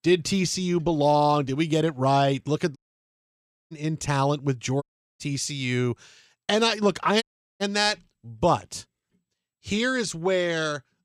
did tcu belong did we get it right look at in in talent with georgia tcu and i look i understand that but here is where